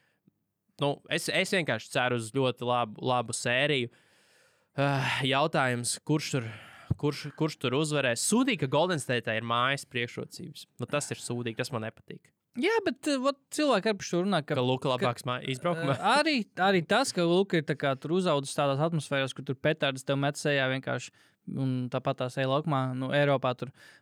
-hmm. nu, es, es vienkārši ceru uz ļoti labu, labu sēriju. Uh, jautājums, kurš tur uzvarēs, kurš, kurš tur uzvarēs? Sūdī, ka Goldsteitā ir mājas priekšrocības. Nu, tas ir sūdīgi, tas man nepatīk. Jā, bet uh, cilvēkam ar ir uh, arī svarīgi, ka. Turprast, kad ierakstā gāja līdz ar šo projektu. Arī tas, ka, lūk, tur uzaugstā tādā atmosfērā, kuras pāri visam metā, jau tādā veidā sēž uz